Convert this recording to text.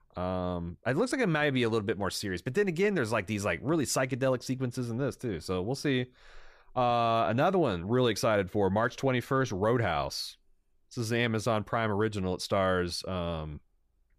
Um it looks like it might be a little bit more serious, but then again, there's like these like really psychedelic sequences in this too. So we'll see. Uh another one, really excited for March twenty first, Roadhouse. This is the Amazon Prime original. It stars um,